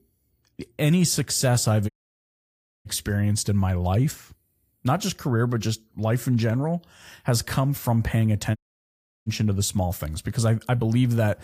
any success I've experienced in my life. Not just career, but just life in general has come from paying attention to the small things because I, I believe that